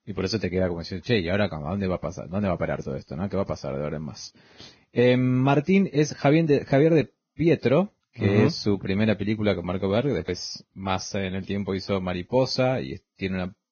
Y por eso te queda como diciendo, che, ¿y ahora cómo, dónde, va a pasar? dónde va a parar todo esto? No? ¿Qué va a pasar de ahora en más? Eh, Martín es Javier de Pietro, que uh-huh. es su primera película con Marco Berg, después más en el tiempo hizo Mariposa y tiene una